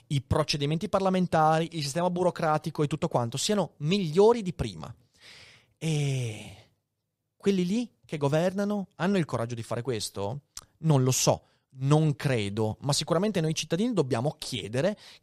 i procedimenti parlamentari, il sistema burocratico e tutto quanto siano migliori di prima. E quelli lì che governano hanno il coraggio di fare questo? Non lo so, non credo, ma sicuramente noi cittadini dobbiamo chiedere